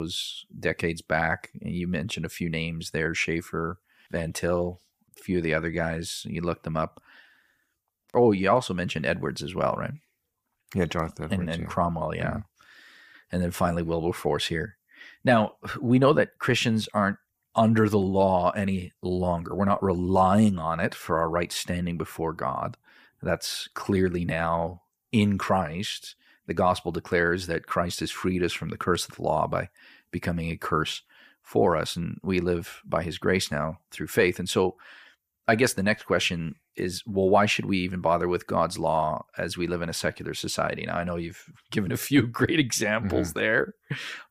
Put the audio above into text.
decades back. And You mentioned a few names there: Schaefer, Van Til, a few of the other guys. You looked them up. Oh, you also mentioned Edwards as well, right? Yeah, Jonathan, Edwards, and then Cromwell, yeah. yeah, and then finally Wilberforce here. Now we know that Christians aren't. Under the law, any longer. We're not relying on it for our right standing before God. That's clearly now in Christ. The gospel declares that Christ has freed us from the curse of the law by becoming a curse for us. And we live by his grace now through faith. And so I guess the next question is, well, why should we even bother with God's law as we live in a secular society? Now, I know you've given a few great examples mm-hmm. there